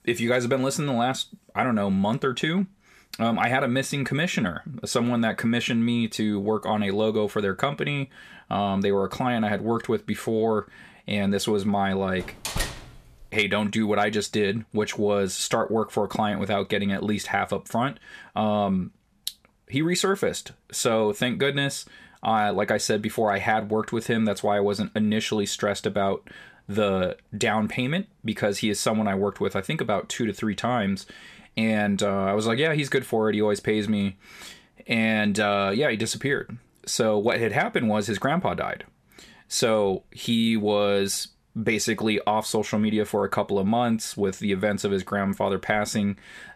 if you guys have been listening the last, I don't know, month or two, um, I had a missing commissioner, someone that commissioned me to work on a logo for their company. Um, they were a client I had worked with before, and this was my, like, hey, don't do what I just did, which was start work for a client without getting at least half up front. Um, he resurfaced. So, thank goodness. Uh, like I said before, I had worked with him. That's why I wasn't initially stressed about. The down payment because he is someone I worked with, I think about two to three times. And uh, I was like, yeah, he's good for it. He always pays me. And uh, yeah, he disappeared. So, what had happened was his grandpa died. So, he was basically off social media for a couple of months with the events of his grandfather passing.